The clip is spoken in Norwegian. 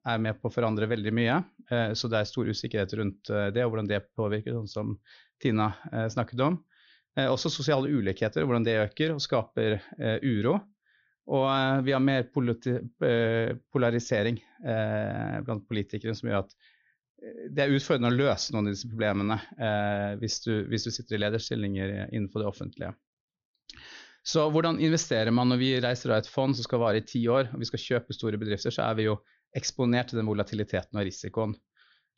er med på å forandre veldig mye. Eh, så det er stor usikkerhet rundt det, og hvordan det påvirker, sånn som Tina eh, snakket om. Eh, også sosiale ulikheter, og hvordan det øker og skaper eh, uro. Og vi har mer polarisering blant politikere, som gjør at det er utfordrende å løse noen av disse problemene, hvis du, hvis du sitter i lederstillinger innenfor det offentlige. Så hvordan investerer man? Når vi reiser av et fond som skal vare i ti år, og vi skal kjøpe store bedrifter, så er vi jo eksponert til den volatiliteten og risikoen.